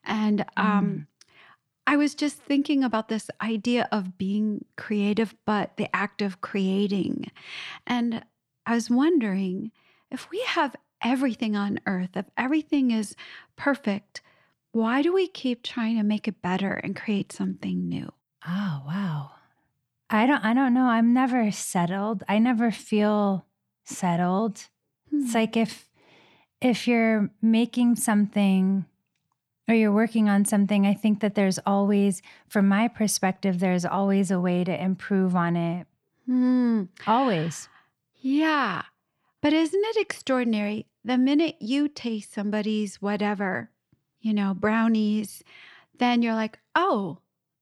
and um, mm. i was just thinking about this idea of being creative but the act of creating and i was wondering if we have everything on earth if everything is perfect why do we keep trying to make it better and create something new oh wow i don't i don't know i'm never settled i never feel settled mm-hmm. it's like if if you're making something you're working on something, I think that there's always, from my perspective, there's always a way to improve on it. Mm. Always. Yeah. But isn't it extraordinary? The minute you taste somebody's whatever, you know, brownies, then you're like, oh,